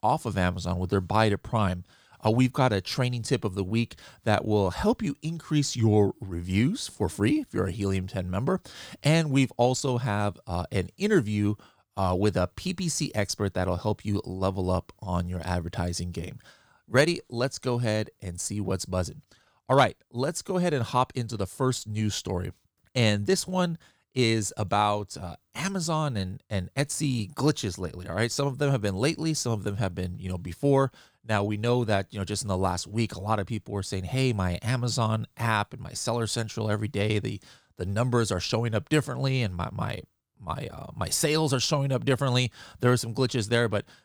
off of Amazon with their buy to prime. Uh, we've got a training tip of the week that will help you increase your reviews for free if you're a Helium 10 member. And we've also have uh, an interview uh, with a PPC expert that'll help you level up on your advertising game ready let's go ahead and see what's buzzing all right let's go ahead and hop into the first news story and this one is about uh, amazon and, and etsy glitches lately all right some of them have been lately some of them have been you know before now we know that you know just in the last week a lot of people were saying hey my amazon app and my seller central every day the the numbers are showing up differently and my, my my uh, my sales are showing up differently. There are some glitches there, but